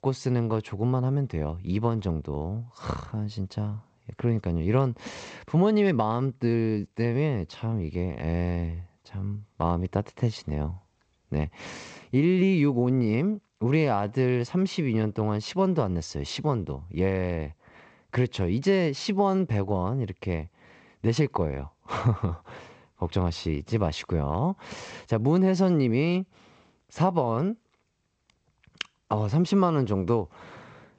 쓰는 거 조금만 하면 돼요. 2번 정도. 하, 진짜. 그러니까요. 이런 부모님의 마음들 때문에 참 이게, 에이, 참, 마음이 따뜻해지네요. 네. 1265님, 우리 아들 32년 동안 10원도 안 냈어요. 10원도. 예. 그렇죠. 이제 10원, 100원 이렇게 내실 거예요. 걱정하시지 마시고요. 자, 문혜선 님이 4번 아, 어, 30만 원 정도.